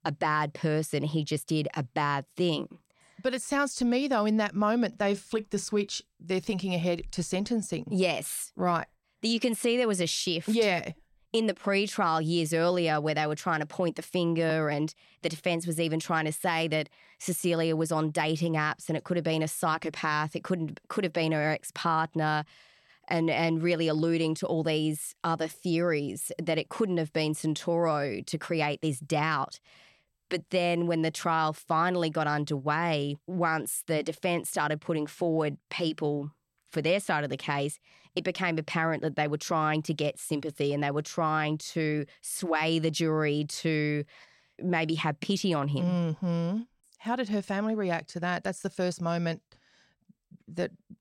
a bad person, he just did a bad thing. But it sounds to me, though, in that moment, they've flicked the switch, they're thinking ahead to sentencing. Yes. Right. You can see there was a shift yeah. in the pre trial years earlier where they were trying to point the finger, and the defense was even trying to say that Cecilia was on dating apps and it could have been a psychopath, it could not could have been her ex partner, and, and really alluding to all these other theories that it couldn't have been Centauro to create this doubt. But then, when the trial finally got underway, once the defense started putting forward people for their side of the case it became apparent that they were trying to get sympathy and they were trying to sway the jury to maybe have pity on him mm-hmm. how did her family react to that that's the first moment that